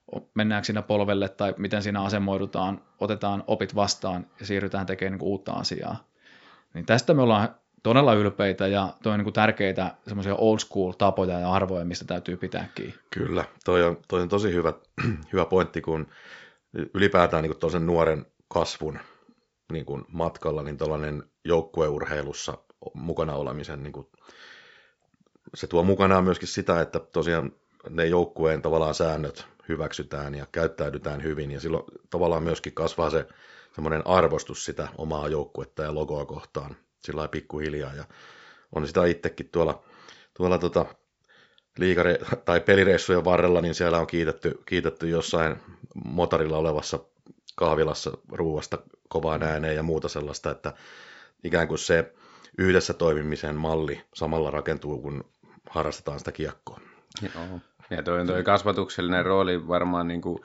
mennään siinä polvelle tai miten siinä asemoidutaan, otetaan opit vastaan ja siirrytään tekemään niin uutta asiaa. Niin tästä me ollaan todella ylpeitä ja toi tärkeitä semmoisia old school tapoja ja arvoja, mistä täytyy pitää kiinni. Kyllä, toi on, toi on tosi hyvä, hyvä, pointti, kun ylipäätään niin kun toisen nuoren kasvun niin matkalla niin tällainen joukkueurheilussa mukana olemisen, niin kun, se tuo mukanaan myöskin sitä, että tosiaan ne joukkueen tavallaan säännöt hyväksytään ja käyttäydytään hyvin ja silloin tavallaan myöskin kasvaa se semmoinen arvostus sitä omaa joukkuetta ja logoa kohtaan, sillä pikkuhiljaa ja on sitä itsekin tuolla, tuolla tota liikare- tai pelireissujen varrella, niin siellä on kiitetty, kiitetty jossain motorilla olevassa kahvilassa ruuasta kovaa ääneen ja muuta sellaista, että ikään kuin se yhdessä toimimisen malli samalla rakentuu, kun harrastetaan sitä kiekkoa. Joo. Ja tuo on kasvatuksellinen rooli varmaan niin kuin